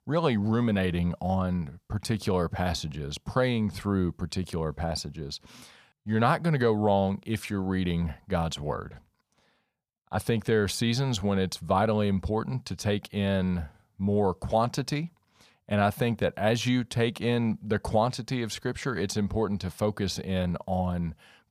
Really ruminating on particular passages, praying through particular passages. You're not going to go wrong if you're reading God's Word. I think there are seasons when it's vitally important to take in more quantity. And I think that as you take in the quantity of Scripture, it's important to focus in on